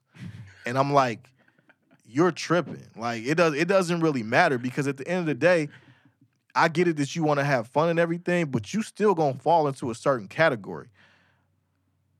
and I'm like, you're tripping. Like it does, it doesn't really matter because at the end of the day i get it that you want to have fun and everything but you still going to fall into a certain category